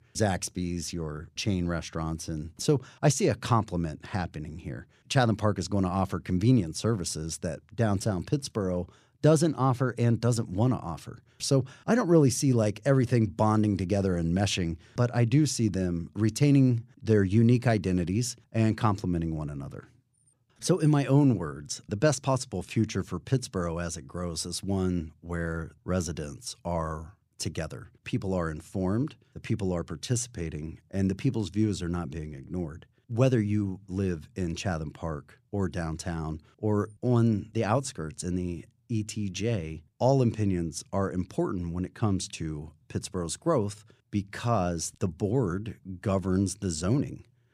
Zaxby's, your chain restaurants. And so I see a complement happening here. Chatham Park is going to offer convenient services that downtown Pittsburgh doesn't offer and doesn't want to offer. So I don't really see like everything bonding together and meshing, but I do see them retaining their unique identities and complementing one another. So, in my own words, the best possible future for Pittsburgh as it grows is one where residents are together. People are informed, the people are participating, and the people's views are not being ignored. Whether you live in Chatham Park or downtown or on the outskirts in the ETJ, all opinions are important when it comes to Pittsburgh's growth because the board governs the zoning.